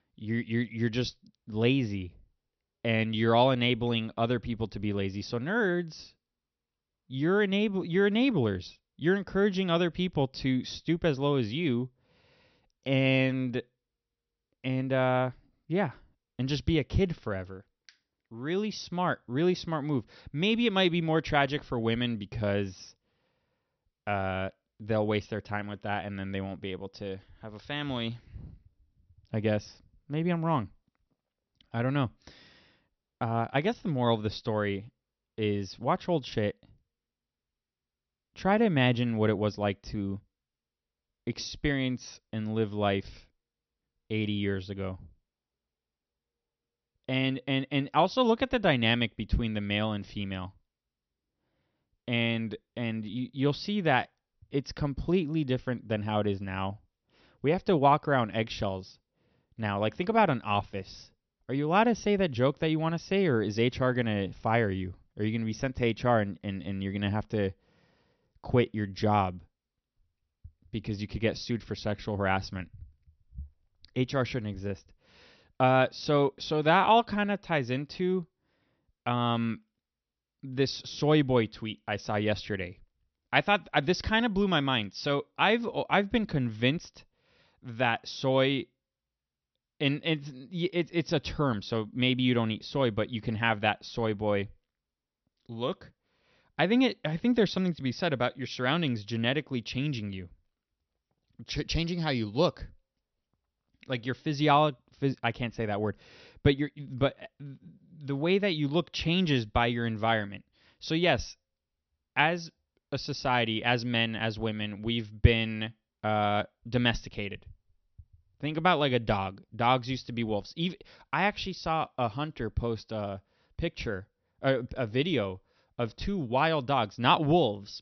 you you you're just lazy and you're all enabling other people to be lazy so nerds you're enable you're enablers you're encouraging other people to stoop as low as you and and uh, yeah and just be a kid forever really smart really smart move maybe it might be more tragic for women because uh they'll waste their time with that and then they won't be able to have a family i guess Maybe I'm wrong. I don't know. Uh I guess the moral of the story is watch old shit. Try to imagine what it was like to experience and live life 80 years ago. And and and also look at the dynamic between the male and female. And and you, you'll see that it's completely different than how it is now. We have to walk around eggshells. Now, like think about an office. Are you allowed to say that joke that you want to say or is HR going to fire you? Are you going to be sent to HR and and, and you're going to have to quit your job because you could get sued for sexual harassment. HR shouldn't exist. Uh, so so that all kind of ties into um, this soy boy tweet I saw yesterday. I thought uh, this kind of blew my mind. So I've I've been convinced that soy and it's it's a term, so maybe you don't eat soy, but you can have that soy boy look. look? I think it. I think there's something to be said about your surroundings genetically changing you, Ch- changing how you look, like your physiolog phys- I can't say that word, but your but the way that you look changes by your environment. So yes, as a society, as men, as women, we've been uh, domesticated think about like a dog. Dogs used to be wolves. Even, I actually saw a hunter post a picture, a, a video of two wild dogs, not wolves,